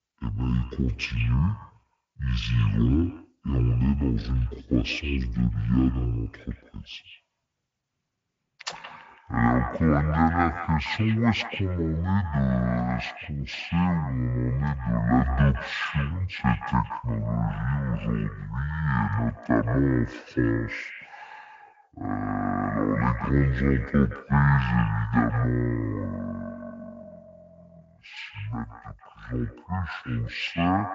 eh bien, ils continuent, ils y vont, et on est dans une croissance de l'IA dans l'entreprise. Allez, encore une dernière question. Où est-ce qu'on en est de, est-ce qu'on sait où on en est de l'adoption de ces technologies aujourd'hui, et notamment en France euh, Alors les grandes entreprises évidemment euh, s'y mettent de plus en plus, on le sait.